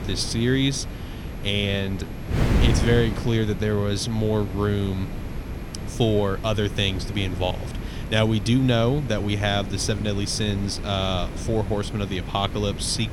this series and it's very clear that there was more room for other things to be involved now we do know that we have the seven deadly sins uh four horsemen of the apocalypse